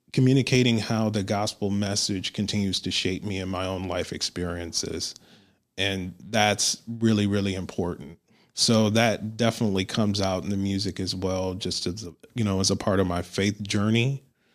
communicating how the gospel message continues to shape me in my own life experiences and that's really really important so that definitely comes out in the music as well just as a, you know as a part of my faith journey